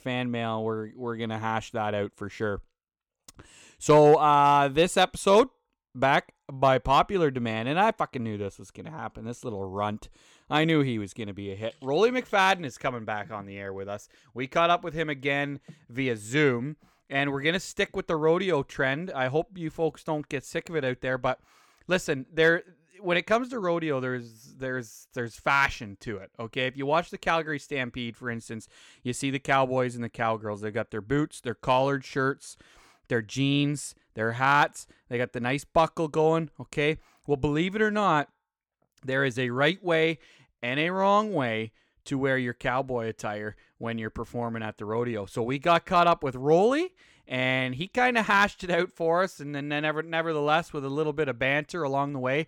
fan mail. We're, we're going to hash that out for sure. So, uh, this episode, back by popular demand. And I fucking knew this was going to happen. This little runt, I knew he was going to be a hit. Roly McFadden is coming back on the air with us. We caught up with him again via Zoom and we're going to stick with the rodeo trend. I hope you folks don't get sick of it out there, but listen, there when it comes to rodeo, there's there's there's fashion to it, okay? If you watch the Calgary Stampede, for instance, you see the cowboys and the cowgirls. They got their boots, their collared shirts, their jeans, their hats. They got the nice buckle going, okay? Well, believe it or not, there is a right way and a wrong way. To wear your cowboy attire when you're performing at the rodeo. So we got caught up with Roly and he kind of hashed it out for us. And then, nevertheless, with a little bit of banter along the way.